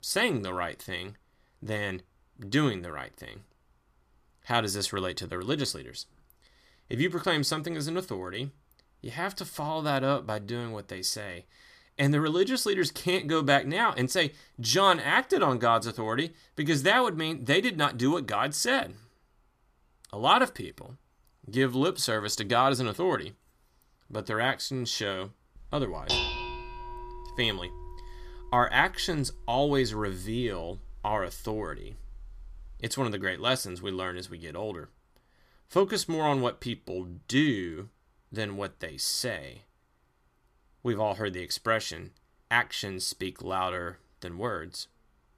saying the right thing than doing the right thing. How does this relate to the religious leaders? If you proclaim something as an authority, you have to follow that up by doing what they say. And the religious leaders can't go back now and say, John acted on God's authority, because that would mean they did not do what God said. A lot of people give lip service to God as an authority, but their actions show otherwise. Family, our actions always reveal our authority. It's one of the great lessons we learn as we get older. Focus more on what people do than what they say. We've all heard the expression, actions speak louder than words.